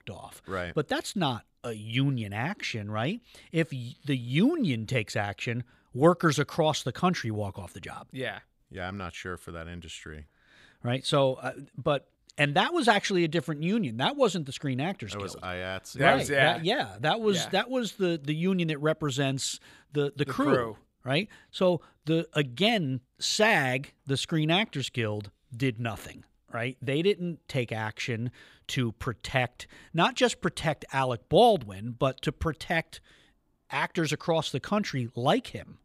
off. Right. But that's not a union action, right? If y- the union takes action, workers across the country walk off the job. Yeah. Yeah. I'm not sure for that industry. Right? So uh, but and that was actually a different union. That wasn't the screen actors that guild. That was IATS. Right. Yeah. That, yeah. That was yeah. that was the the union that represents the the, the crew, bro. right? So the again SAG, the screen actors guild did nothing, right? They didn't take action to protect not just protect Alec Baldwin, but to protect actors across the country like him.